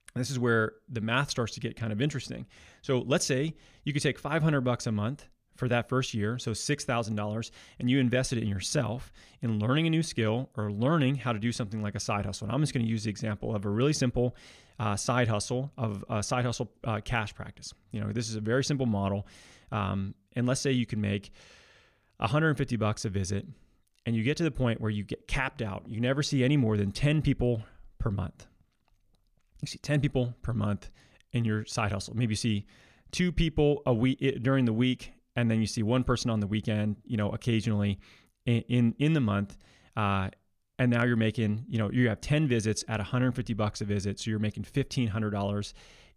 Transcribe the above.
this is where the math starts to get kind of interesting. So let's say you could take 500 bucks a month for that first year so $6000 and you invested it in yourself in learning a new skill or learning how to do something like a side hustle and i'm just going to use the example of a really simple uh, side hustle of a uh, side hustle uh, cash practice you know this is a very simple model um, and let's say you can make 150 bucks a visit and you get to the point where you get capped out you never see any more than 10 people per month you see 10 people per month in your side hustle maybe you see two people a week it, during the week and then you see one person on the weekend you know occasionally in in, in the month uh, and now you're making you know you have 10 visits at 150 bucks a visit so you're making